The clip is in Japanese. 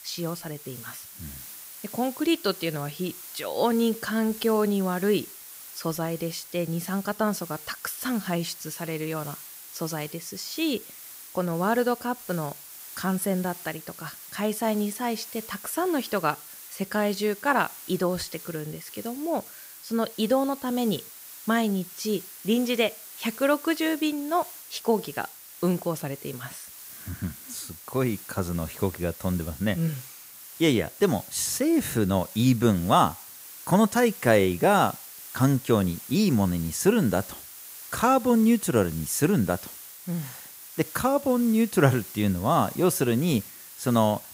使用されています、うん。でコンクリートっていうのは非常に環境に悪い素材でして二酸化炭素がたくさん排出されるような素材ですしこのワールドカップの観戦だったりとか開催に際してたくさんの人が世界中から移動してくるんですけどもその移動のために毎日臨時で160便の飛行機が運行されています すごい数の飛行機が飛んでますね、うん、いやいやでも政府の言い分はこの大会が環境にいいものにするんだとカーボンニュートラルにするんだと、うん、でカーボンニュートラルっていうのは要するにその